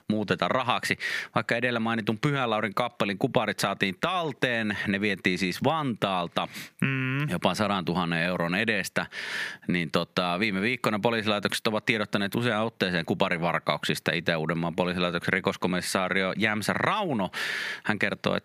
muuteta rahaksi. Vaikka edellä mainitun Pyhän Laurin kappelin kuparit saatiin talteen, ne vietiin siis Vantaalta mm. jopa 100 000 euron edestä. Niin tota, viime viikkona poliisilaitokset ovat tiedottaneet usean otteeseen kuparivarkauksista Itä-Uudenmaan poliisilaitoksen rikoskomissaario Jämsä Rauno. Hän kertoo,